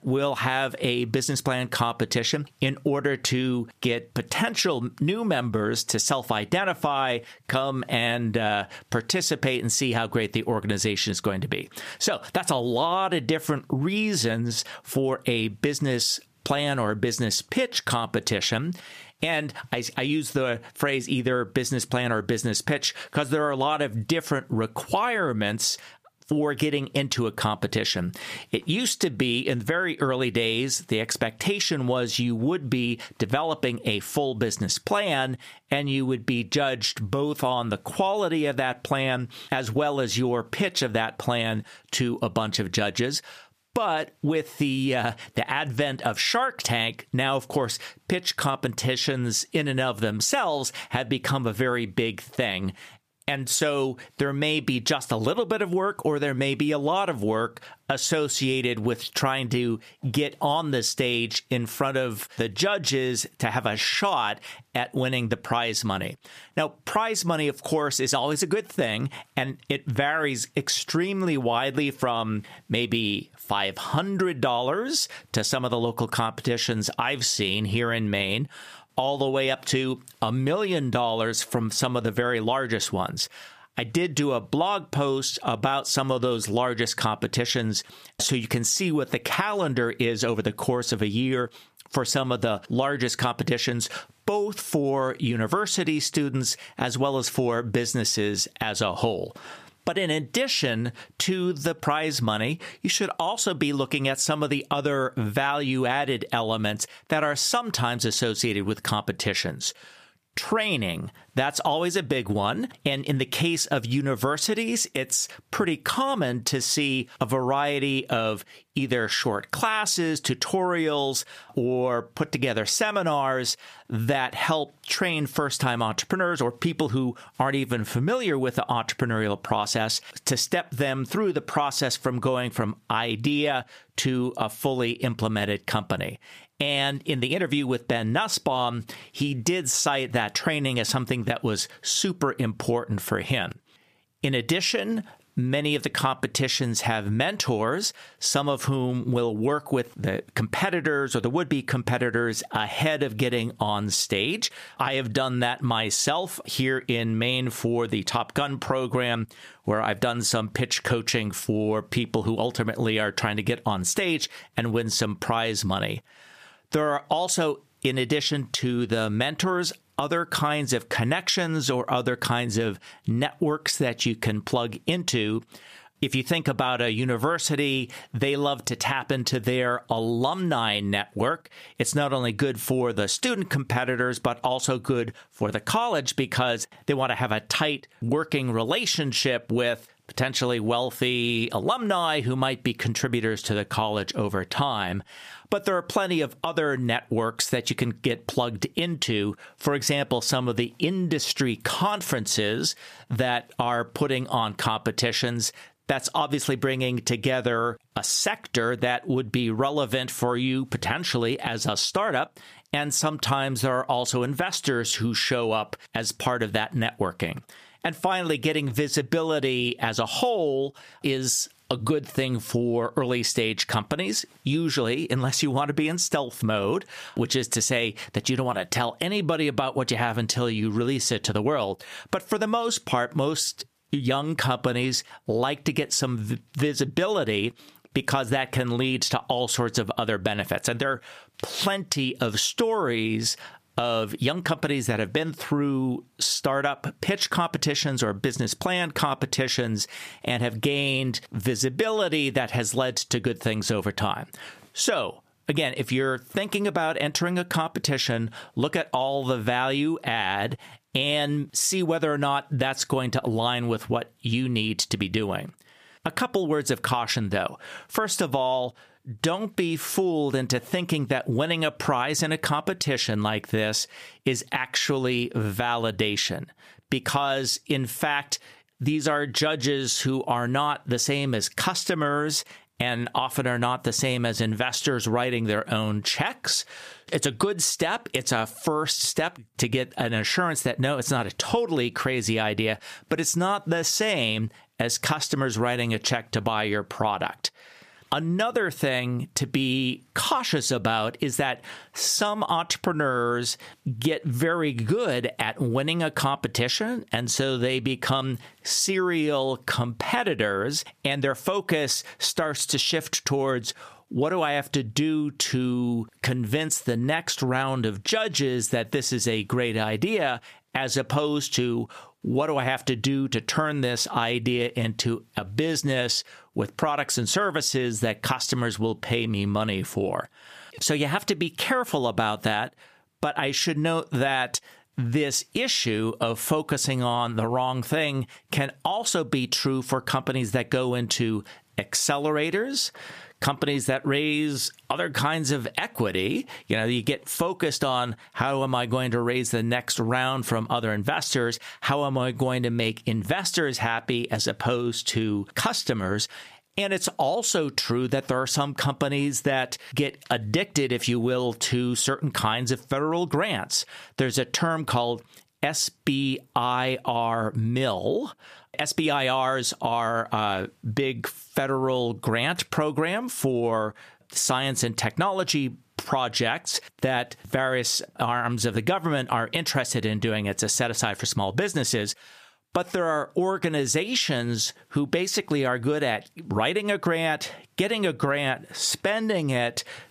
will have a business plan competition in order to get potential new members to self identify, come and uh, participate, and see how great the organization is going to be. So that's a lot of different reasons for a business. Plan or a business pitch competition. And I, I use the phrase either business plan or business pitch because there are a lot of different requirements for getting into a competition. It used to be in very early days, the expectation was you would be developing a full business plan and you would be judged both on the quality of that plan as well as your pitch of that plan to a bunch of judges. But with the uh, the advent of Shark Tank, now of course pitch competitions in and of themselves have become a very big thing, and so there may be just a little bit of work, or there may be a lot of work associated with trying to get on the stage in front of the judges to have a shot at winning the prize money. Now, prize money, of course, is always a good thing, and it varies extremely widely from maybe. $500 to some of the local competitions I've seen here in Maine, all the way up to a million dollars from some of the very largest ones. I did do a blog post about some of those largest competitions so you can see what the calendar is over the course of a year for some of the largest competitions, both for university students as well as for businesses as a whole. But in addition to the prize money, you should also be looking at some of the other value added elements that are sometimes associated with competitions. Training, that's always a big one. And in the case of universities, it's pretty common to see a variety of either short classes, tutorials, or put together seminars that help train first time entrepreneurs or people who aren't even familiar with the entrepreneurial process to step them through the process from going from idea to a fully implemented company. And in the interview with Ben Nussbaum, he did cite that training as something that was super important for him. In addition, Many of the competitions have mentors, some of whom will work with the competitors or the would be competitors ahead of getting on stage. I have done that myself here in Maine for the Top Gun program, where I've done some pitch coaching for people who ultimately are trying to get on stage and win some prize money. There are also, in addition to the mentors, other kinds of connections or other kinds of networks that you can plug into. If you think about a university, they love to tap into their alumni network. It's not only good for the student competitors, but also good for the college because they want to have a tight working relationship with potentially wealthy alumni who might be contributors to the college over time. But there are plenty of other networks that you can get plugged into. For example, some of the industry conferences that are putting on competitions, that's obviously bringing together a sector that would be relevant for you potentially as a startup. And sometimes there are also investors who show up as part of that networking. And finally, getting visibility as a whole is. A good thing for early stage companies, usually, unless you want to be in stealth mode, which is to say that you don't want to tell anybody about what you have until you release it to the world. But for the most part, most young companies like to get some visibility because that can lead to all sorts of other benefits. And there are plenty of stories. Of young companies that have been through startup pitch competitions or business plan competitions and have gained visibility that has led to good things over time. So, again, if you're thinking about entering a competition, look at all the value add and see whether or not that's going to align with what you need to be doing. A couple words of caution though. First of all, don't be fooled into thinking that winning a prize in a competition like this is actually validation. Because, in fact, these are judges who are not the same as customers and often are not the same as investors writing their own checks. It's a good step, it's a first step to get an assurance that no, it's not a totally crazy idea, but it's not the same as customers writing a check to buy your product. Another thing to be cautious about is that some entrepreneurs get very good at winning a competition. And so they become serial competitors, and their focus starts to shift towards what do I have to do to convince the next round of judges that this is a great idea, as opposed to what do I have to do to turn this idea into a business? with products and services that customers will pay me money for. So you have to be careful about that, but I should note that this issue of focusing on the wrong thing can also be true for companies that go into accelerators, companies that raise other kinds of equity. You know, you get focused on how am I going to raise the next round from other investors? How am I going to make investors happy as opposed to customers? and it's also true that there are some companies that get addicted if you will to certain kinds of federal grants there's a term called SBIR mill SBIRs are a big federal grant program for science and technology projects that various arms of the government are interested in doing it's a set aside for small businesses but there are organizations who basically are good at writing a grant, getting a grant, spending it,